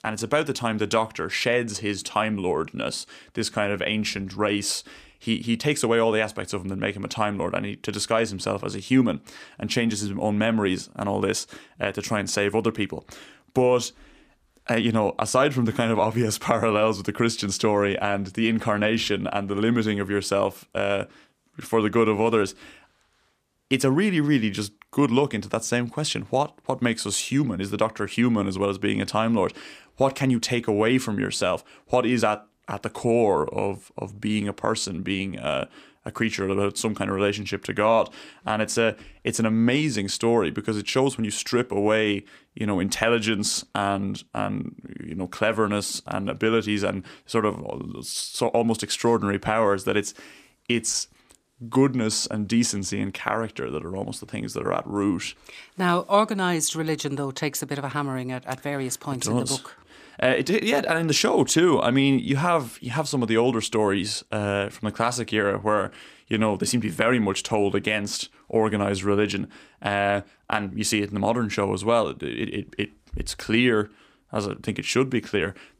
And it's about the time the doctor sheds his time lordness, this kind of ancient race. He, he takes away all the aspects of him that make him a Time Lord, and he to disguise himself as a human and changes his own memories and all this uh, to try and save other people. But uh, you know, aside from the kind of obvious parallels with the Christian story and the incarnation and the limiting of yourself uh, for the good of others, it's a really, really just good look into that same question: what what makes us human? Is the Doctor human as well as being a Time Lord? What can you take away from yourself? What is that? at the core of, of being a person, being a, a creature about some kind of relationship to God. And it's, a, it's an amazing story because it shows when you strip away, you know, intelligence and, and you know, cleverness and abilities and sort of almost extraordinary powers, that it's, it's goodness and decency and character that are almost the things that are at root. Now, organised religion, though, takes a bit of a hammering at, at various points in the book. Uh, it, yeah, and in the show too. I mean, you have you have some of the older stories uh, from the classic era where you know they seem to be very much told against organized religion, uh, and you see it in the modern show as well. It, it, it, it, it's clear, as I think it should be clear,